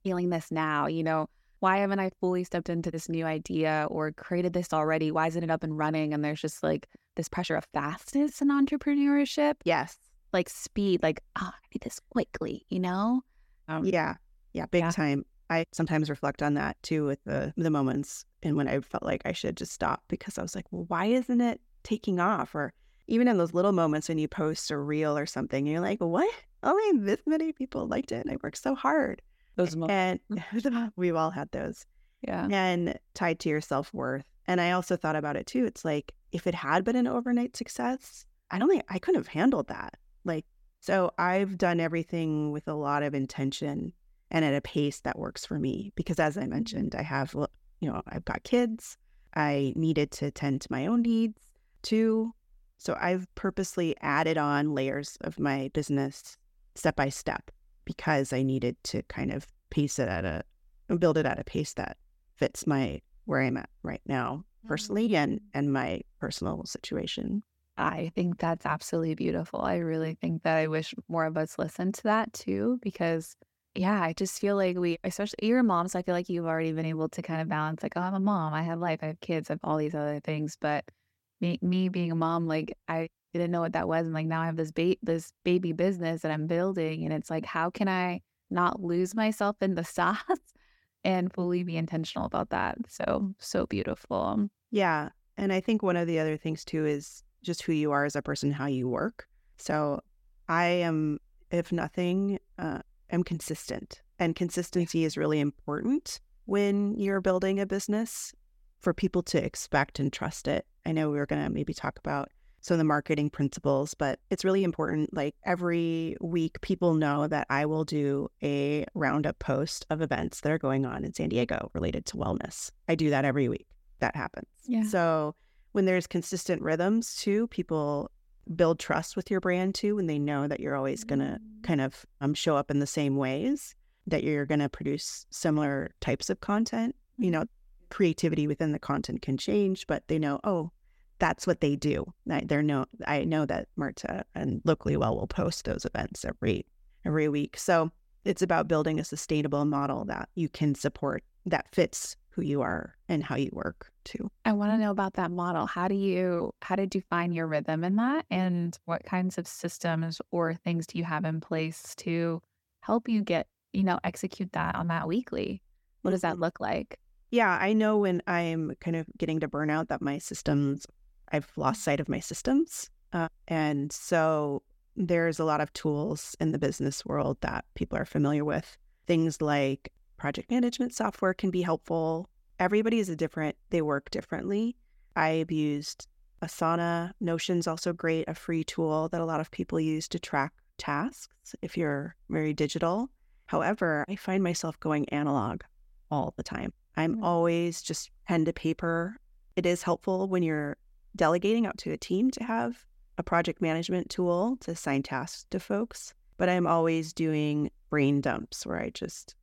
feeling this now? You know, why haven't I fully stepped into this new idea or created this already? Why isn't it up and running? And there's just like this pressure of fastness in entrepreneurship. Yes. Like speed, like, oh, I need this quickly, you know? Um, yeah. Yeah. Big yeah. time. I sometimes reflect on that too with the, the moments. And when I felt like I should just stop because I was like, well, why isn't it taking off? Or even in those little moments when you post a reel or something, you're like, what? Only this many people liked it. And I worked so hard. Those moments. And we've all had those. Yeah. And tied to your self worth. And I also thought about it too. It's like, if it had been an overnight success, I don't think I couldn't have handled that. Like, so I've done everything with a lot of intention and at a pace that works for me. Because as I mentioned, I have. L- you know, I've got kids. I needed to attend to my own needs too. So I've purposely added on layers of my business step by step because I needed to kind of pace it at a build it at a pace that fits my where I'm at right now personally mm-hmm. and, and my personal situation. I think that's absolutely beautiful. I really think that I wish more of us listened to that too, because yeah, I just feel like we, especially you're a mom, so I feel like you've already been able to kind of balance like, oh, I'm a mom, I have life, I have kids, I have all these other things. But me, me being a mom, like I didn't know what that was, and like now I have this bait, this baby business that I'm building, and it's like, how can I not lose myself in the sauce and fully be intentional about that? So, so beautiful. Yeah, and I think one of the other things too is just who you are as a person, how you work. So, I am, if nothing. Uh, I'm consistent and consistency is really important when you're building a business for people to expect and trust it. I know we were gonna maybe talk about some of the marketing principles, but it's really important like every week people know that I will do a roundup post of events that are going on in San Diego related to wellness. I do that every week. That happens. Yeah. So when there's consistent rhythms too, people Build trust with your brand too, and they know that you're always gonna mm-hmm. kind of um, show up in the same ways. That you're gonna produce similar types of content. You know, creativity within the content can change, but they know oh, that's what they do. they no, I know that Marta and locally well will post those events every every week. So it's about building a sustainable model that you can support that fits. Who you are and how you work too. I want to know about that model. How do you how did you find your rhythm in that? And what kinds of systems or things do you have in place to help you get you know execute that on that weekly? What does that look like? Yeah, I know when I'm kind of getting to burnout that my systems, I've lost sight of my systems, uh, and so there's a lot of tools in the business world that people are familiar with, things like. Project management software can be helpful. Everybody is a different, they work differently. I've used Asana. Notion's also great, a free tool that a lot of people use to track tasks if you're very digital. However, I find myself going analog all the time. I'm right. always just pen to paper. It is helpful when you're delegating out to a team to have a project management tool to assign tasks to folks but i'm always doing brain dumps where i just